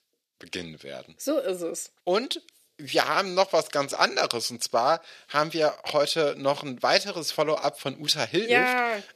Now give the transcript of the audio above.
beginnen werden. So ist es. Und wir haben noch was ganz anderes. Und zwar haben wir heute noch ein weiteres Follow-up von Uta Hildrich, ja. äh,